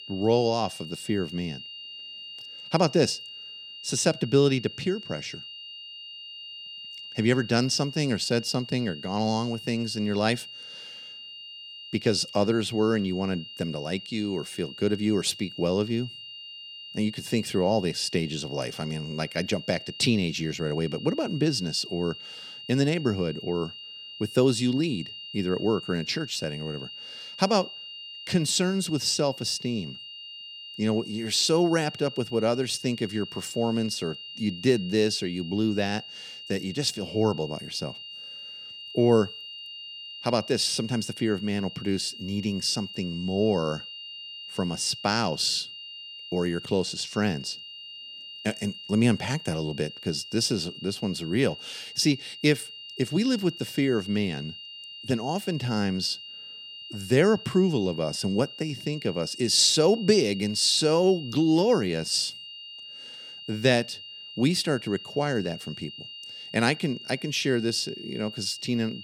roll off of the fear of man. How about this susceptibility to peer pressure? Have you ever done something or said something or gone along with things in your life because others were and you wanted them to like you or feel good of you or speak well of you? And you could think through all these stages of life. I mean, like I jump back to teenage years right away, but what about in business or in the neighborhood or with those you lead, either at work or in a church setting or whatever? How about concerns with self esteem? You know, you're so wrapped up with what others think of your performance or you did this or you blew that that you just feel horrible about yourself. Or how about this? Sometimes the fear of man will produce needing something more from a spouse or your closest friends. And let me unpack that a little bit because this is this one's real. See, if if we live with the fear of man, then oftentimes their approval of us and what they think of us is so big and so glorious that we start to require that from people. And I can I can share this, you know, cuz Tina